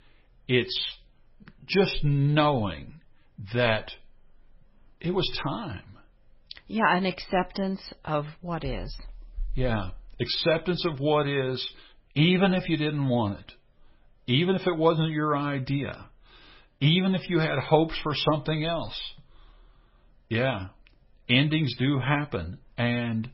it's just knowing that it was time. Yeah, an acceptance of what is. Yeah, acceptance of what is, even if you didn't want it, even if it wasn't your idea, even if you had hopes for something else. Yeah, endings do happen. And